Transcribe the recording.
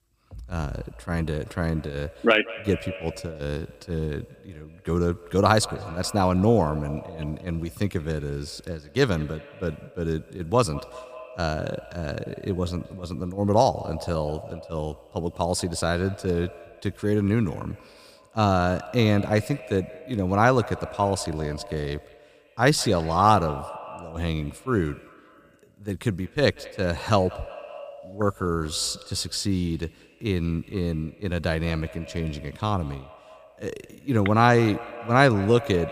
uh, trying to trying to right. get people to to you know go to go to high school and that's now a norm and, and, and we think of it as as a given but but but it, it wasn't uh, uh, it wasn't wasn't the norm at all until until public policy decided to to create a new norm uh, and I think that you know when I look at the policy landscape I see a lot of low hanging fruit that could be picked to help workers to succeed in, in, in a dynamic and changing economy. You know when I, when I look at,